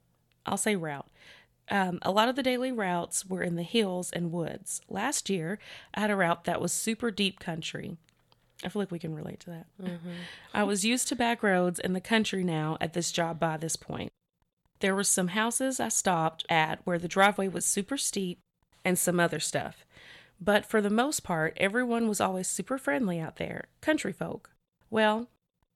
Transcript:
I'll say route. Um, a lot of the daily routes were in the hills and woods. Last year, I had a route that was super deep country. I feel like we can relate to that. Mm-hmm. I was used to back roads in the country now at this job by this point. There were some houses I stopped at where the driveway was super steep and some other stuff. But for the most part, everyone was always super friendly out there, country folk. Well,